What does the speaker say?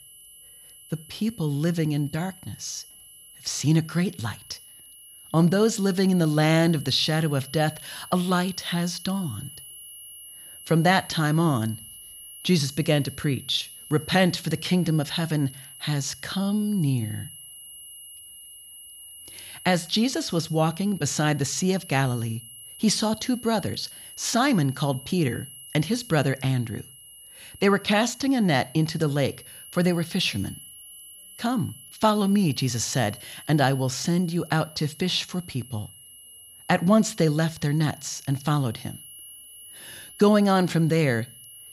The people living in darkness have seen a great light. On those living in the land of the shadow of death, a light has dawned. From that time on, Jesus began to preach Repent, for the kingdom of heaven has come near. As Jesus was walking beside the Sea of Galilee, he saw two brothers, Simon called Peter, and his brother Andrew. They were casting a net into the lake, for they were fishermen. Come, follow me, Jesus said, and I will send you out to fish for people. At once they left their nets and followed him. Going on from there,